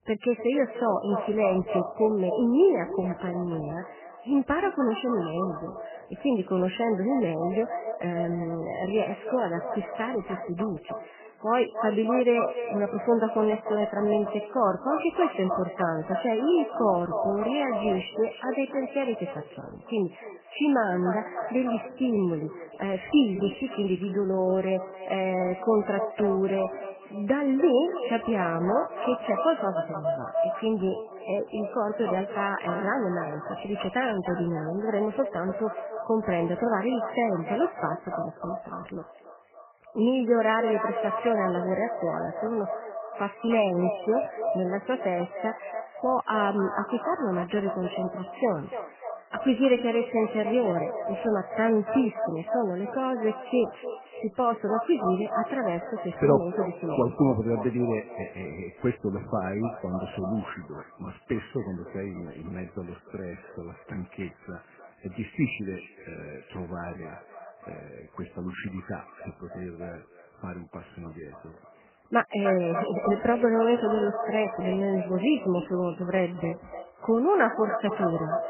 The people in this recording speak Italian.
perché se io sto in silenzio come in mia compagnia imparo a conoscermi meglio e quindi conoscendomi meglio ehm, riesco ad acquistare più fiducia poi stabilire una profonda connessione tra mente e corpo anche questo è importante cioè il corpo reagisce a dei pensieri che facciamo quindi ci manda degli stimoli eh, fisici quindi di dolore eh, contratture da lì capiamo che c'è qualcosa che non va e quindi il corpo in realtà è un grande maestro, ci dice tanto di noi, dovremmo soltanto comprendere, trovare il tempo e lo spazio per ascoltarlo. Migliorare le prestazioni al lavoro e a scuola, se uno fa silenzio nella sua testa può um, acquistare una maggiore concentrazione. Acquisire chiarezza interiore, insomma, tantissime sono le cose che si possono acquisire attraverso questo Però momento di silenzio. Qualcuno potrebbe dire: eh, eh, Questo lo fai quando sei lucido, ma spesso quando sei in, in mezzo allo stress, alla stanchezza, è difficile eh, trovare eh, questa lucidità per poter fare un passo indietro. Ma eh, è proprio nel momento dello stress, del nervosismo che uno dovrebbe. Con una forzatura,